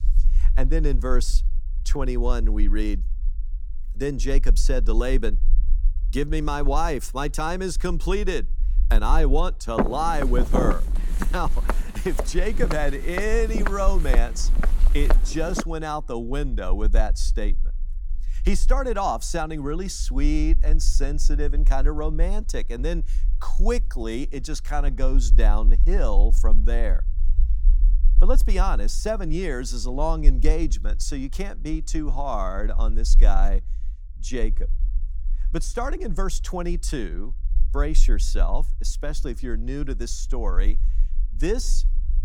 And then in verse 21, we read, Then Jacob said to Laban, Give me my wife, my time is completed, and I want to lie with her. Now, if Jacob had any romance, it just went out the window with that statement. He started off sounding really sweet and sensitive and kind of romantic, and then quickly it just kind of goes downhill from there. But let's be honest, seven years is a long engagement, so you can't be too hard on this guy, Jacob. But starting in verse 22, brace yourself, especially if you're new to this story, this